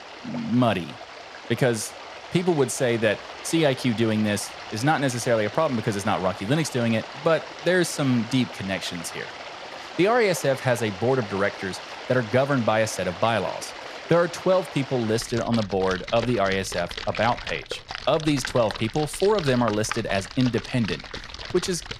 muddy. Because people would say that CIQ doing this is not necessarily a problem because it's not Rocky Linux doing it, but there's some deep connections here. The RASF has a board of directors that are governed by a set of bylaws. There are 12 people listed on the board of the RASF about page. Of these 12 people, four of them are listed as independent which is